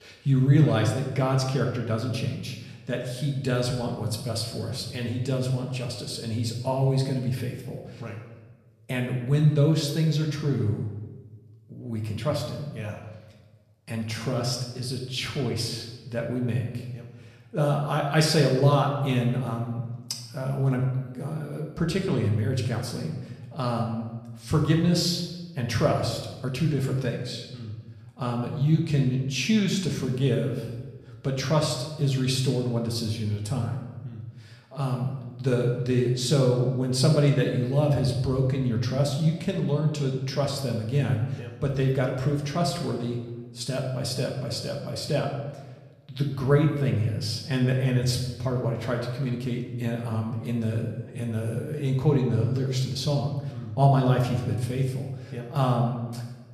you realize right. that God's character doesn't change; that He does want what's best for us, and He does want justice, and He's always going to be faithful. Right. And when those things are true, we can trust Him. Yeah. And trust is a choice that we make. Yep. Uh, I, I say a lot in um, uh, when I'm uh, particularly in marriage counseling, um, forgiveness. And trust are two different things. Hmm. Um, you can choose to forgive, but trust is restored one decision at a time. Hmm. Um, the the so when somebody that you love has broken your trust, you can learn to trust them again. Yep. But they've got to prove trustworthy step by step by step by step. The great thing is, and the, and it's part of what I tried to communicate in um in the in the in quoting the lyrics to the song, mm. All My Life You've Been Faithful. Yep. Um